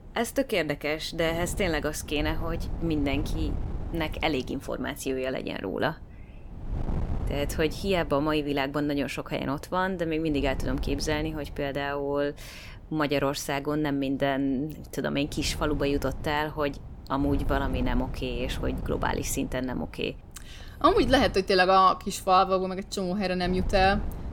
Ez tökéletes, de ehhez tényleg az kéne, hogy mindenkinek elég információja legyen róla. Tehát, hogy hiába a mai világban nagyon sok helyen ott van, de még mindig el tudom képzelni, hogy például Magyarországon nem minden nem tudom én, kis faluba jutott el, hogy amúgy valami nem oké, és hogy globális szinten nem oké. Amúgy lehet, hogy tényleg a kis falvagó meg egy csomó helyre nem jut el